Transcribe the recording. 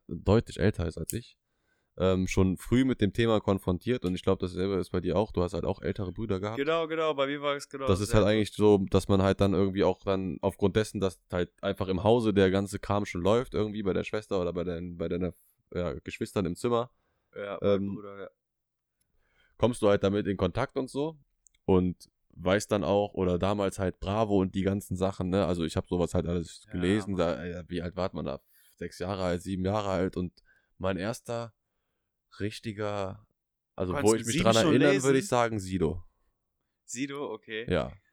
deutlich älter ist als ich. Ähm, schon früh mit dem Thema konfrontiert und ich glaube dasselbe ist bei dir auch, du hast halt auch ältere Brüder gehabt. Genau, genau, bei mir war es genau. Das ist halt selten. eigentlich so, dass man halt dann irgendwie auch dann aufgrund dessen, dass halt einfach im Hause der ganze Kram schon läuft, irgendwie bei der Schwester oder bei deinen, bei deiner ja, Geschwistern im Zimmer. Ja, ähm, Bruder, ja. Kommst du halt damit in Kontakt und so und weißt dann auch, oder damals halt Bravo und die ganzen Sachen, ne? Also ich habe sowas halt alles gelesen, ja, da, ja, wie alt war man da? Sechs Jahre, alt, sieben Jahre alt und mein erster Richtiger, also Kannst wo ich mich Sieben dran erinnere, würde ich sagen Sido. Sido, okay. Ja.